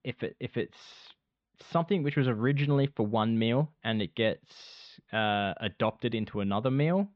if, it, if it's something which was originally for one meal and it gets uh adopted into another meal